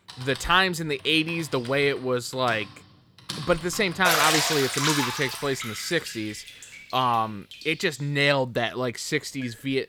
the times in the '80s, the way it was like, but at the same time, obviously, it's a movie that takes place in the '60s. Um, it just nailed that like '60s Viet.